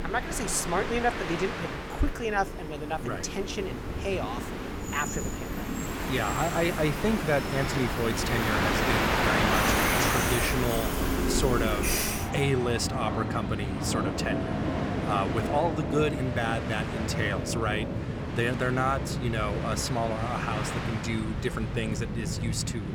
I'm not gonna say smartly enough, but they didn't pivot quickly enough and with enough right. intention and payoff after the pandemic. Yeah, I, I think that Anthony Freud's tenure has been very much a traditional sort of A list opera company sort of tenure. Uh, with all the good and bad that entails, right? They're they're not you know a smaller house that can do different things that is used to